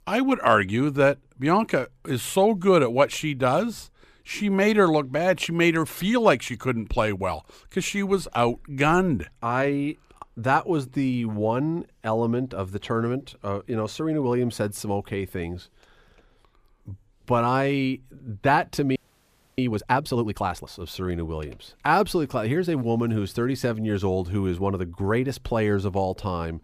I would argue that Bianca is so good at what she does, she made her look bad. She made her feel like she couldn't play well because she was outgunned. I. That was the one element of the tournament. Uh, you know, Serena Williams said some okay things, but I—that to me was absolutely classless of Serena Williams. Absolutely classless. Here's a woman who's 37 years old, who is one of the greatest players of all time,